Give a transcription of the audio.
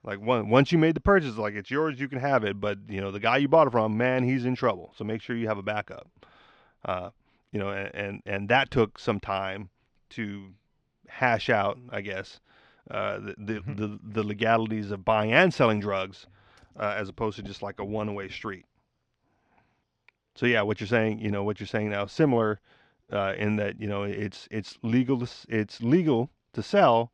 like one, once you made the purchase like it's yours you can have it but you know the guy you bought it from man he's in trouble so make sure you have a backup uh, you know and, and and that took some time to hash out i guess uh the, the the the legalities of buying and selling drugs uh as opposed to just like a one-way street so yeah what you're saying you know what you're saying now is similar uh in that you know it's it's legal to, it's legal to sell